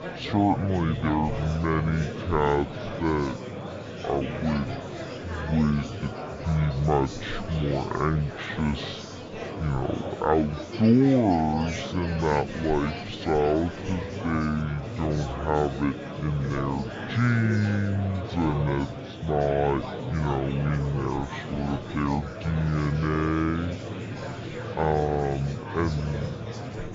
certainly there are many cats that are, would, would be much more anxious you know outdoors in that lifestyle because they don't have it in their genes and it's not you know in their sort of their dna um, and